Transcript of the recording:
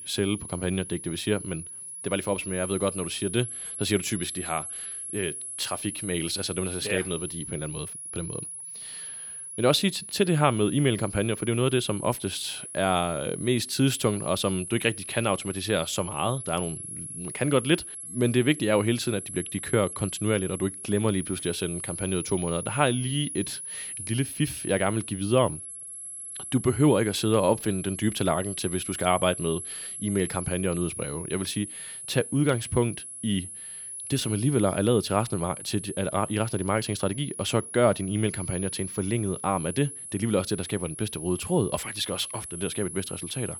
sælge på kampagner, det er ikke det, vi siger, men det er bare lige forhåbentlig, som jeg ved godt, når du siger det, så siger du typisk, at de har øh, trafikmails, altså dem, der skal ja. skabe noget værdi på en eller anden måde på den måde. Men jeg vil også sige til det her med e-mail-kampagner, for det er jo noget af det, som oftest er mest tidstungt, og som du ikke rigtig kan automatisere så meget. Der er nogen man kan godt lidt, men det vigtige er jo hele tiden, at de kører kontinuerligt, og du ikke glemmer lige pludselig at sende en kampagne i to måneder. Der har jeg lige et, et lille fif, jeg gerne vil give videre om. Du behøver ikke at sidde og opfinde den dybe talarken til, hvis du skal arbejde med e-mail-kampagner og nyhedsbreve. Jeg vil sige, tag udgangspunkt i det, som alligevel er lavet til resten af, til, at, i resten af din marketingstrategi, og så gør din e-mail-kampagne til en forlænget arm af det, det er alligevel også det, der skaber den bedste røde tråd, og faktisk også ofte det, der skaber de bedste resultater.